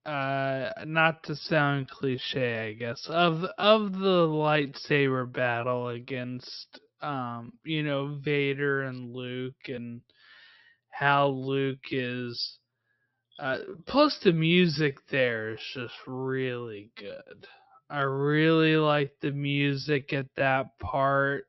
uh, not to sound cliche, I guess, of of the lightsaber battle against, um, you know, Vader and Luke, and how Luke is. Uh, plus, the music there is just really good. I really like the music at that part,